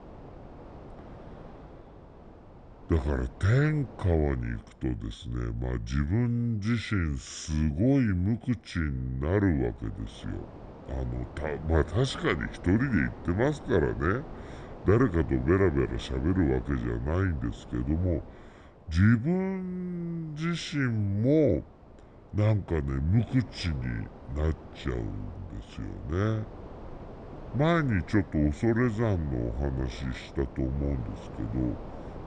。だから天川に行くとですねまあ確かに一人で行ってますからね誰かとベラベラ喋るわけじゃないんですけども自分自身も。なんかね無口になっちゃうんですよね前にちょっと恐れ山のお話したと思うんですけど